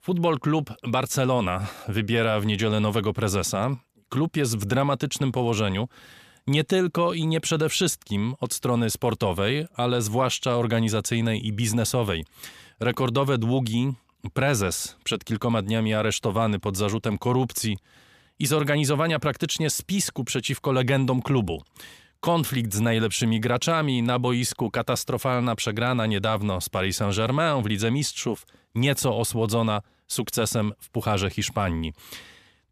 Futbol Klub Barcelona wybiera w niedzielę nowego prezesa. Klub jest w dramatycznym położeniu, nie tylko i nie przede wszystkim od strony sportowej, ale zwłaszcza organizacyjnej i biznesowej. Rekordowe długi, prezes przed kilkoma dniami aresztowany pod zarzutem korupcji i zorganizowania praktycznie spisku przeciwko legendom klubu. Konflikt z najlepszymi graczami, na boisku katastrofalna przegrana niedawno z Paris Saint-Germain w Lidze Mistrzów, nieco osłodzona sukcesem w Pucharze Hiszpanii.